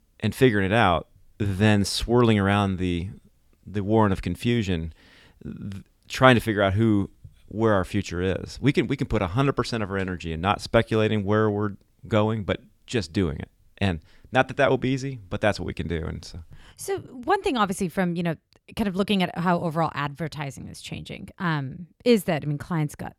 and figuring it out then swirling around the the warren of confusion th- trying to figure out who where our future is we can we can put a hundred percent of our energy in not speculating where we're going but just doing it and not that that will be easy but that's what we can do and so so one thing obviously from you know Kind of looking at how overall advertising is changing um, is that I mean clients got